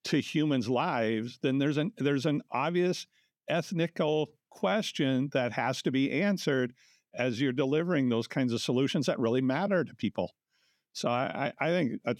to humans' lives, then there's an there's an obvious ethnical question that has to be answered as you're delivering those kinds of solutions that really matter to people. So I, I think